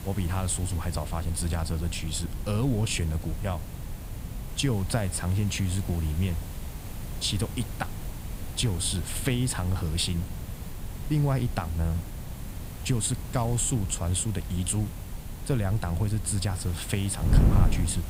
我比他的叔叔还早发现自驾车的趋势，而我选的股票就在长线趋势股里面，其中一档就是非常核心，另外一档呢就是高速传输的遗珠。这两档会是自驾车非常可怕的趋势